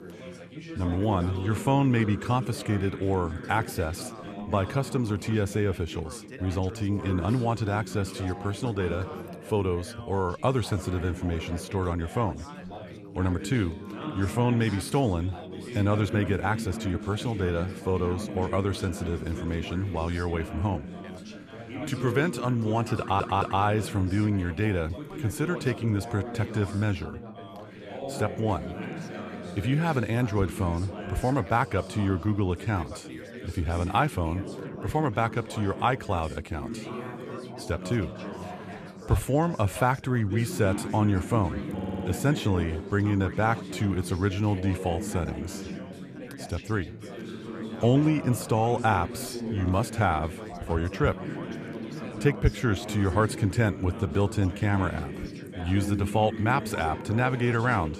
Number one, your phone may be confiscated or accessed by customs or TSA officials, resulting in unwanted access to your personal data, photos, or other sensitive information stored on your phone. Or number two, your phone may be stolen and others may get access to your personal data, photos, or other sensitive information while you're away from home. To prevent unwanted eyes from viewing your data, consider taking this protective measure. Step one. If you have an Android phone, perform a backup to your Google account. If you have an iPhone, perform a backup to your iCloud account. Step two perform a factory reset on your phone, essentially bringing it back to its original default settings. Step three only install apps you must have for your trip. Take pictures to your heart's content with the built in camera app. Use the default Maps app to navigate around